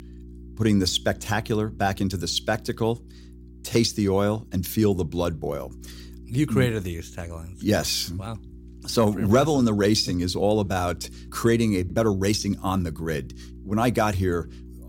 putting the spectacular back into the spectacle, taste the oil, and feel the blood boil. You created mm-hmm. these taglines. Yes. Wow. So revel rest. in the racing is all about creating a better racing on the grid. When I got here,